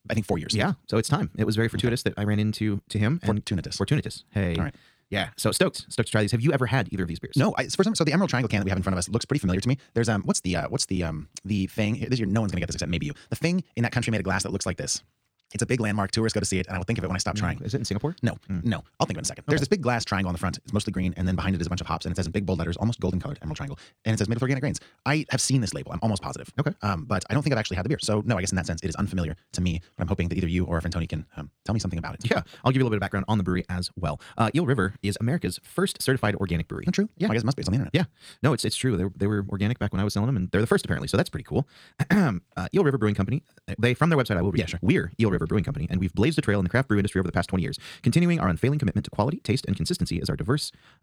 I think four years. Yeah, so it's time. It was very fortuitous okay. that I ran into to him. Fortunatus. Fortunatus. Hey. All right. Yeah. So stoked. Stoked to try these. Have you ever had either of these beers? No. I for some so the Emerald Triangle can that we have in front of us looks pretty familiar to me. There's um what's the uh, what's the um the thing this year no one's gonna get this except maybe you the thing in that country made a glass that looks like this it's a big landmark tourists go to see it and i will think of it when i stop mm. trying is it in singapore no mm. no i'll think of it in a second okay. there's this big glass triangle on the front it's mostly green and then behind it is a bunch of hops and it says in big bold letters almost golden colored emerald triangle and it says made with organic grains I have seen this label. I'm almost positive. Okay, um, but I don't think I've actually had the beer. So no, I guess in that sense it is unfamiliar to me. But I'm hoping that either you or our friend Tony can um, tell me something about it. Yeah, I'll give you a little bit of background on the brewery as well. Uh, Eel River is America's first certified organic brewery. Not true. Yeah, well, I guess it must be. It's on the internet. Yeah, no, it's it's true. They were, they were organic back when I was selling them, and they're the first apparently. So that's pretty cool. Uh, Eel River Brewing Company, they, from their website, I will read. Yeah, sure. We're Eel River Brewing Company, and we've blazed a trail in the craft brew industry over the past 20 years. Continuing our unfailing commitment to quality, taste, and consistency is our diverse